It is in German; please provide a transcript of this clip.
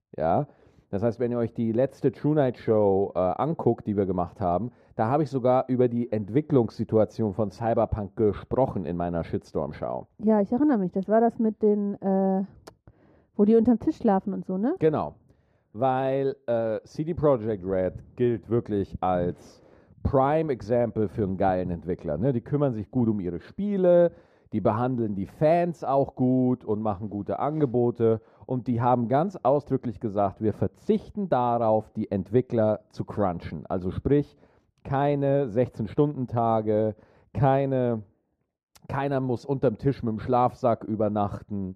Ja, das heißt, wenn ihr euch die letzte True Night Show äh, anguckt, die wir gemacht haben, da habe ich sogar über die Entwicklungssituation von Cyberpunk gesprochen in meiner Shitstorm Show. Ja, ich erinnere mich, das war das mit den äh wo die unterm Tisch schlafen und so, ne? Genau, weil äh, CD Projekt Red gilt wirklich als Prime Example für einen geilen Entwickler. Ne? Die kümmern sich gut um ihre Spiele, die behandeln die Fans auch gut und machen gute Angebote. Und die haben ganz ausdrücklich gesagt: Wir verzichten darauf, die Entwickler zu crunchen. Also sprich keine 16-Stunden-Tage, keine, keiner muss unterm Tisch mit dem Schlafsack übernachten.